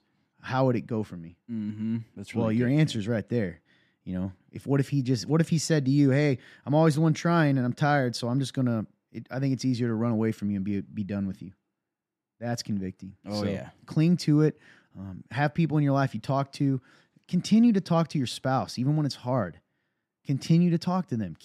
how would it go for me? Mm-hmm. That's really well, your good. answer's right there. You know, if what if he just what if he said to you, "Hey, I'm always the one trying, and I'm tired, so I'm just gonna." It, I think it's easier to run away from you and be be done with you. That's convicting. Oh so yeah, cling to it. Um, have people in your life you talk to. Continue to talk to your spouse, even when it's hard. Continue to talk to them.